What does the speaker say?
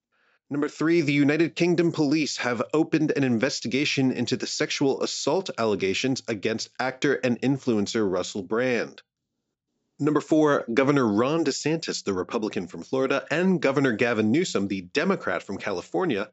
Number three, the United Kingdom police have opened an investigation into the sexual assault allegations against actor and influencer Russell Brand. Number four, Governor Ron DeSantis, the Republican from Florida, and Governor Gavin Newsom, the Democrat from California